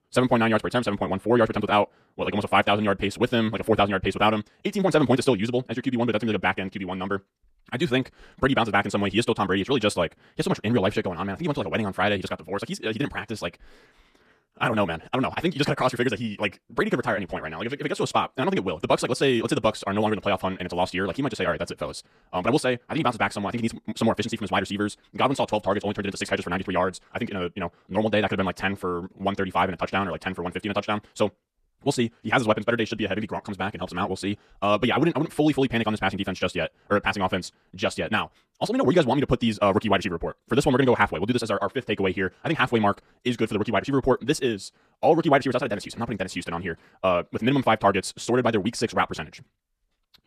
7.9 yards per attempt, 7.14 yards per attempt without, what, like almost a 5,000 yard pace with him, like a 4,000 yard pace without him. 18.7 points is still usable as your QB1, but that's going to be like a back end QB1 number. I do think Brady bounces back in some way. He is still Tom Brady. It's really just like he has so much in real life shit going on, man. I think he went to like a wedding on Friday. He just got divorced. Like he's uh, he didn't practice. Like I don't know, man. I don't know. I think you just gotta cross your fingers that he like Brady could retire at any point right now. Like if it, if it gets to a spot, and I don't think it will. If the Bucks like let's say let's say the Bucks are no longer in the playoff hunt and it's a lost year, like he might just say, all right, that's it, fellas. Uh, but I will say, I think he bounces back somewhat. I think he needs some, some more efficiency from his wide receivers. Godwin saw 12 targets, only turned it into six catches for 93 yards. I think in a you know normal day, that could have been like 10 for 135 in a touchdown, or like 10 for 150 in a touchdown. So we'll see. He has his weapons. Better days should be ahead. Maybe Gronk comes back and helps him out. We'll see. Uh, but yeah, I wouldn't I wouldn't fully fully panic on this passing defense just yet, or passing offense just yet. Now also let me know where you guys want me to put these uh, rookie wide receiver report for this one we're gonna go halfway we'll do this as our, our fifth takeaway here i think halfway mark is good for the rookie wide receiver report this is all rookie wide receivers outside of dennis houston i'm not putting dennis houston on here uh, with minimum five targets sorted by their week six route percentage